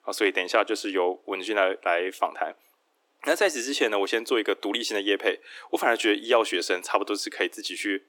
啊。所以，等一下就是由文军来来访谈。那在此之前呢，我先做一个独立性的业配。我反而觉得医药学生差不多是可以自己去